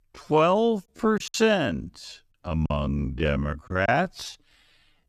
twelve percent among Democrats.